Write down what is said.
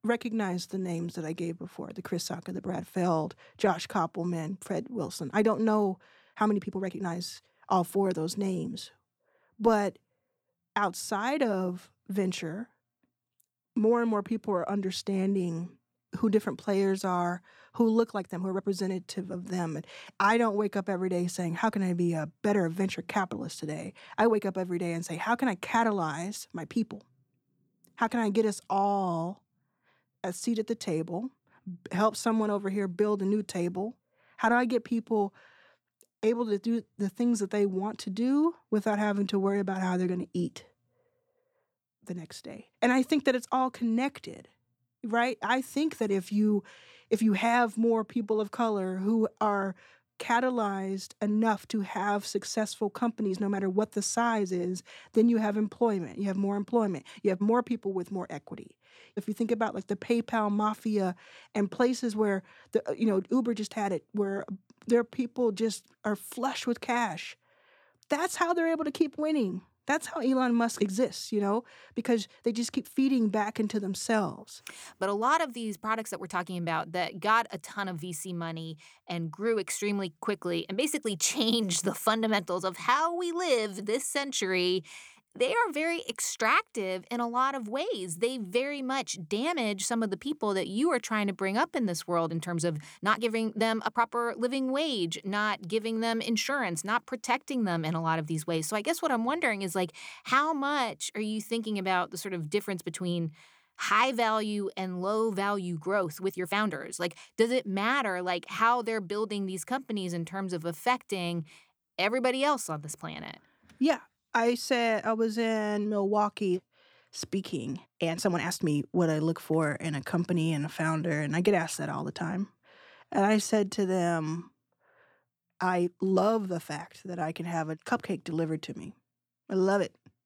Recognize the names that I gave before: the Chris Sacca, the Brad Feld, Josh Koppelman, Fred Wilson. I don't know how many people recognize all four of those names, but outside of venture, more and more people are understanding who different players are, who look like them, who are representative of them. And I don't wake up every day saying, "How can I be a better venture capitalist today?" I wake up every day and say, "How can I catalyze my people? How can I get us all?" A seat at the table, help someone over here build a new table. How do I get people able to do the things that they want to do without having to worry about how they're gonna eat the next day? And I think that it's all connected, right? I think that if you if you have more people of color who are catalyzed enough to have successful companies no matter what the size is then you have employment you have more employment you have more people with more equity if you think about like the paypal mafia and places where the you know uber just had it where their people just are flush with cash that's how they're able to keep winning that's how Elon Musk exists, you know, because they just keep feeding back into themselves. But a lot of these products that we're talking about that got a ton of VC money and grew extremely quickly and basically changed the fundamentals of how we live this century. They are very extractive in a lot of ways. They very much damage some of the people that you are trying to bring up in this world in terms of not giving them a proper living wage, not giving them insurance, not protecting them in a lot of these ways. So I guess what I'm wondering is like how much are you thinking about the sort of difference between high value and low value growth with your founders? Like does it matter like how they're building these companies in terms of affecting everybody else on this planet? Yeah. I said, I was in Milwaukee speaking, and someone asked me what I look for in a company and a founder, and I get asked that all the time. And I said to them, I love the fact that I can have a cupcake delivered to me. I love it.